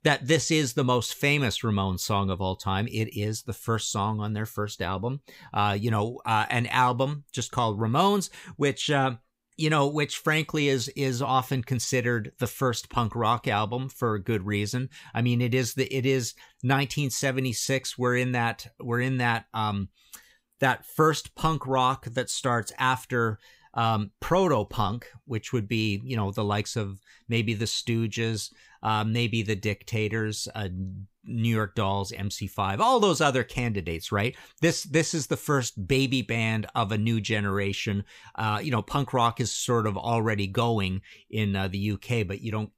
that this is the most famous ramones song of all time it is the first song on their first album uh you know uh an album just called ramones which uh you know, which frankly is is often considered the first punk rock album for a good reason. I mean it is the it is nineteen seventy six. We're in that we're in that um that first punk rock that starts after um proto punk, which would be, you know, the likes of maybe the Stooges, uh, um, maybe the dictators, uh New York Dolls MC5 all those other candidates right this this is the first baby band of a new generation uh you know punk rock is sort of already going in uh, the UK but you don't